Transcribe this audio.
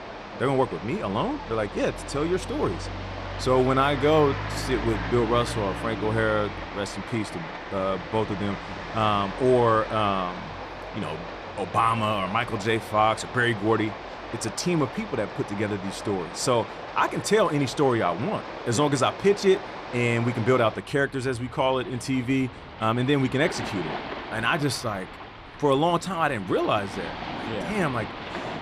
they're gonna work with me alone they're like yeah to tell your stories so when i go sit with bill russell or frank o'hara rest in peace to uh, both of them mm-hmm. um, or um, you know obama or michael j fox or barry gordy it's a team of people that put together these stories so i can tell any story i want as yeah. long as i pitch it and we can build out the characters as we call it in tv um, and then we can execute it and i just like for a long time i didn't realize that i'm like yeah. damn like